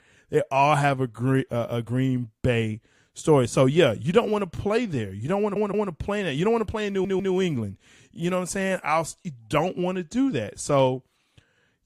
They all have a Green, uh, a green Bay story. So yeah, you don't want to play there. You don't want to play in You don't want to play in New England. You know what I'm saying? I don't want to do that. So